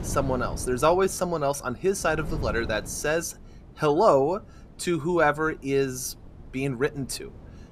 someone else. There's always someone else on his side of the letter that says hello to whoever is being written to.